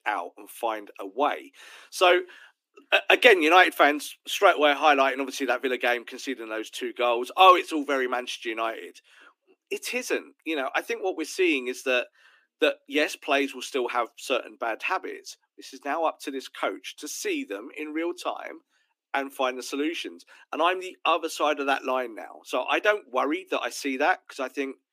out and find a way so again united fans straight away highlighting obviously that villa game conceding those two goals oh it's all very manchester united it isn't you know i think what we're seeing is that that yes players will still have certain bad habits this is now up to this coach to see them in real time and find the solutions. And I'm the other side of that line now. So I don't worry that I see that because I think